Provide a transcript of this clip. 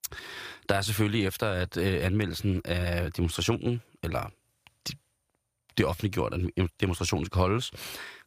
Der er selvfølgelig efter, at anmeldelsen af demonstrationen, eller det offentliggjort, at demonstrationen skal holdes,